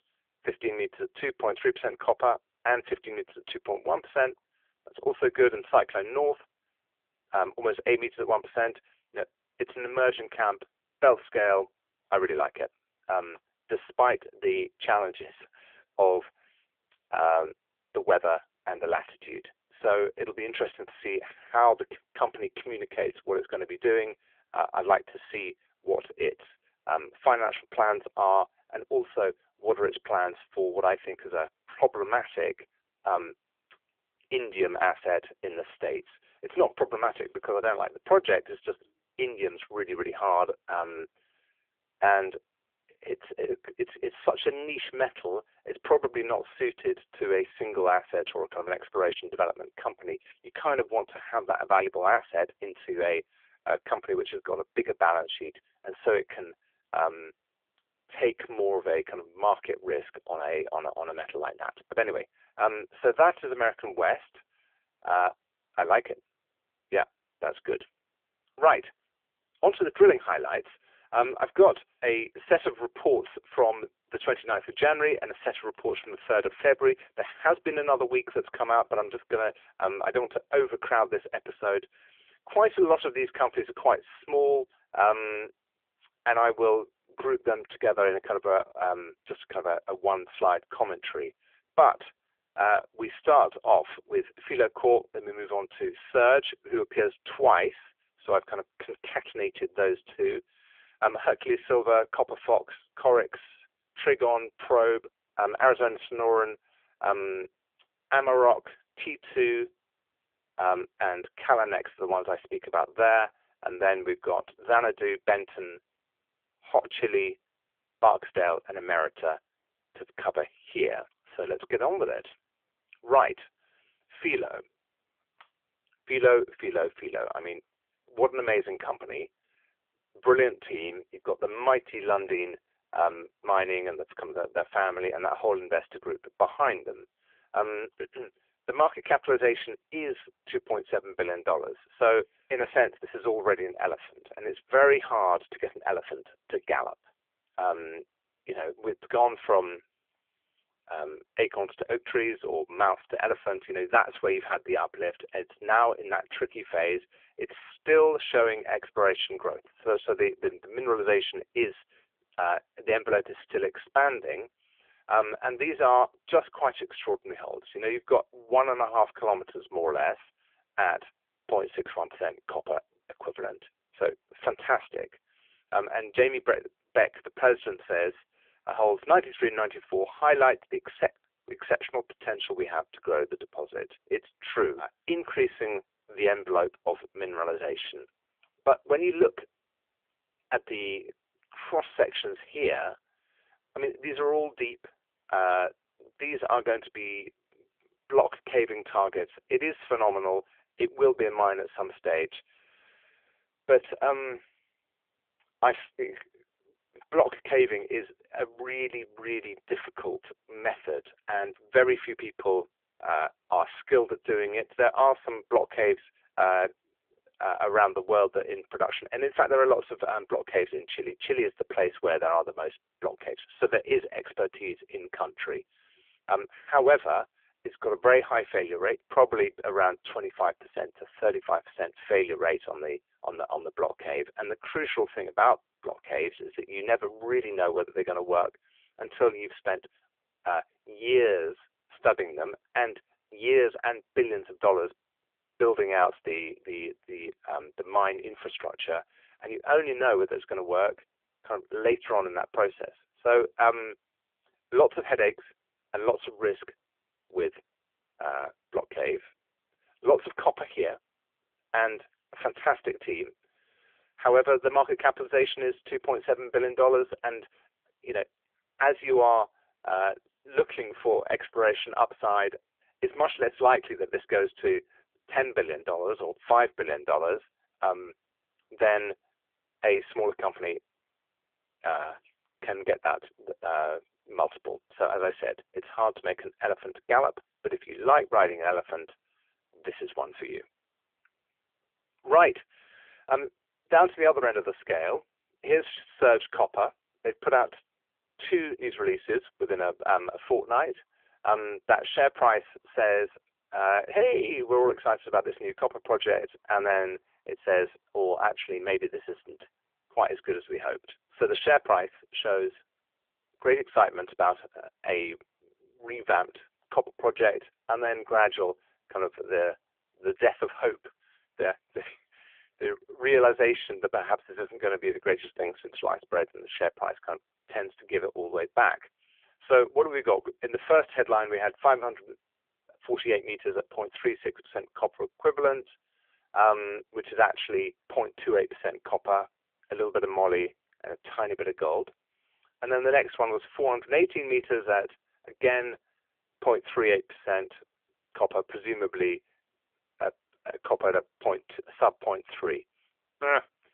15 metres at 2.3% copper and 15 metres at 2.1%. that's also good in cyclone north. Um, almost 8 metres at 1%. You know, it's an emerging camp, belt scale. i really like it. Um, despite the challenges of um, the weather and the latitude, so it'll be interesting to see how the company communicates what it's going to be doing. Uh, i'd like to see what its um, financial plans are and also what are its plans for what I think is a problematic um, indium asset in the states? It's not problematic because I don't like the project. It's just indium's really, really hard, um, and it's it, it's it's such a niche metal. It's probably not suited to a single asset or a kind of an exploration development company. You kind of want to have that valuable asset into a a company which has got a bigger balance sheet, and so it can. Um, take more of a kind of market risk on a, on a, on a metal like that. But anyway, um, so that is American West. Uh, I like it. Yeah, that's good. Right. Onto the drilling highlights. Um, I've got a set of reports from the 29th of January and a set of reports from the 3rd of February. There has been another week that's come out, but I'm just gonna, um, I don't want to overcrowd this episode. Quite a lot of these companies are quite small. Um, and I will group them together in a kind of a um, just kind of a, a one slide commentary. But uh, we start off with philocorp, then we move on to Surge, who appears twice. So I've kind of concatenated those two: um, Hercules Silver, Copper Fox, Corix, Trigon Probe, um, Arizona Snorin, um, Amarok T2, um, and Kalanex are the ones I speak about there. And then we've got Xanadu Benton hot chili, barksdale and emerita to cover here. so let's get on with it. right, philo. philo, philo, philo. i mean, what an amazing company. brilliant team. you've got the mighty lundin um, mining and the their family and that whole investor group behind them. Um, The market capitalization is $2.7 billion. So, in a sense, this is already an elephant, and it's very hard to get an elephant to gallop. Um, you know, it's gone from um, acorns to oak trees or mouse to elephant. You know, that's where you've had the uplift. It's now in that tricky phase. It's still showing exploration growth. So, so the, the, the mineralization is, uh, the envelope is still expanding. Um, and these are just quite extraordinary holds. You know, you've got one and a half kilometers more or less at 0.61% copper equivalent. So fantastic. Um, and Jamie Beck, the president, says uh, holds 93 and 94 highlight the ex- exceptional potential we have to grow the deposit. It's true, uh, increasing the envelope of mineralization. But when you look at the cross sections here, I mean, these are all deep uh these are going to be block caving targets it is phenomenal it will be a mine at some stage but um i think block caving is a really really difficult method and very few people uh, are skilled at doing it there are some block caves uh uh, around the world that in production, and in fact, there are lots of um, block caves in Chile. Chile is the place where there are the most block caves. So there is expertise in country. Um, however, it's got a very high failure rate, probably around twenty-five percent to thirty-five percent failure rate on the on the on the block cave. And the crucial thing about block caves is that you never really know whether they're going to work until you've spent uh, years studying them and years and billions of dollars building out the the the um the mine infrastructure and you only know whether it's going to work kind of later on in that process. So um lots of headaches and lots of risk with uh Block Cave, lots of copper here and a fantastic team. However, the market capitalization is two point seven billion dollars and you know as you are uh looking for exploration upside, it's much less likely that this goes to $10 billion or $5 billion, um, then a smaller company uh, can get that uh, multiple. So, as I said, it's hard to make an elephant gallop, but if you like riding an elephant, this is one for you. Right. Um, down to the other end of the scale, here's Surge Copper. They've put out two news releases within a, um, a fortnight. Um, that share price says. Uh, hey, we're all excited about this new copper project, and then it says, or oh, actually, maybe this isn't quite as good as we hoped." So the share price shows great excitement about a revamped copper project, and then gradual kind of the the death of hope, the the, the realization that perhaps this isn't going to be the greatest thing since sliced bread, and the share price kind of tends to give it all the way back. So what do we got in the first headline? We had five hundred. 48 meters at 0.36% copper equivalent, um, which is actually 0.28% copper, a little bit of moly, and a tiny bit of gold. And then the next one was 418 meters at again 0.38% copper, presumably a, a copper at a point, sub